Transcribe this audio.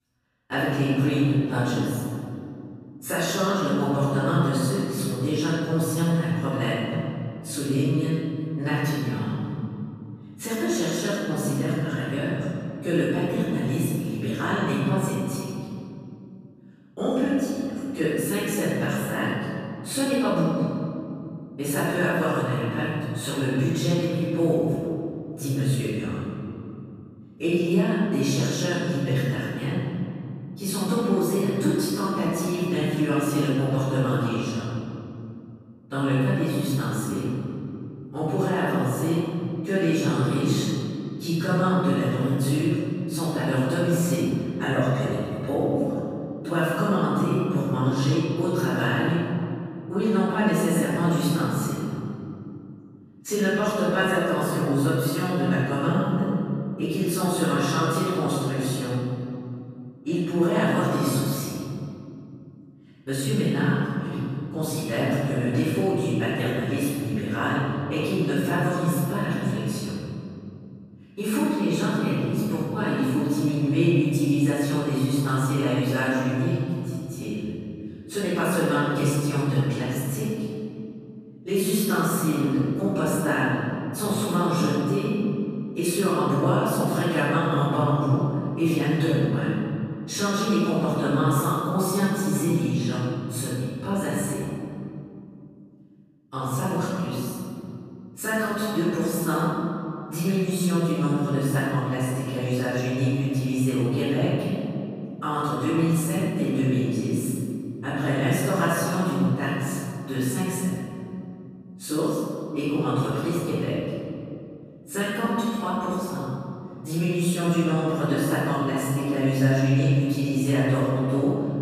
avec les Green Nudges. Ça change le comportement de ceux qui sont déjà conscients d'un problème, souligne Nathan Young. Certains chercheurs considèrent par ailleurs que le paternalisme libéral n'est pas éthique. On peut dire que cinq cents par sac, ce n'est pas beaucoup, mais ça peut avoir un impact sur le budget des plus pauvres, dit M. Young. Et il y a des chercheurs libertariens qui sont opposés à toute tentative d'influencer le comportement des gens. Dans le cas des ustensiles, on pourrait avancer que les gens riches qui commandent de la nourriture sont à leur domicile, alors que les plus pauvres doivent commander pour manger au travail, où ils n'ont pas nécessairement d'ustensiles. S'ils ne portent pas attention aux options de la commande, et qu'ils sont sur un chantier de construction, ils pourraient avoir des soucis. Monsieur Ménard, lui, considère que le défaut du paternalisme libéral est qu'il ne favorise pas la réflexion. Il faut que les gens réalisent pourquoi il faut diminuer l'utilisation des ustensiles à usage unique, dit-il. Ce n'est pas seulement une question de plastique. Les ustensiles compostables sont souvent jetés. Et ceux en bois sont fréquemment en bambou et viennent de loin. Changer les comportements sans conscientiser les gens, ce n'est pas assez. En savoir plus. 52 diminution du nombre de sacs en plastique à usage unique utilisés au Québec entre 2007 et 2010 après l'instauration d'une taxe de 5 cents. Source Écoentreprise Québec. 53% Diminution du nombre de sacs en plastique à usage unique utilisés à Toronto